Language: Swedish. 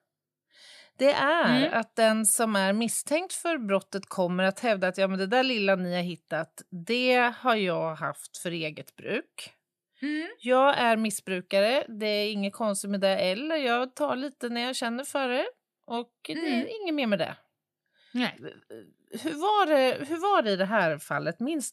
det är mm. att den som är misstänkt för brottet kommer att hävda att ja, men det där lilla ni har hittat, det har jag haft för eget bruk. Mm. Jag är missbrukare, det är inget konstigt med det heller. Jag tar lite när jag känner för det och mm. det är inget mer med det. Nej. Hur, var det, hur var det i det här fallet, minns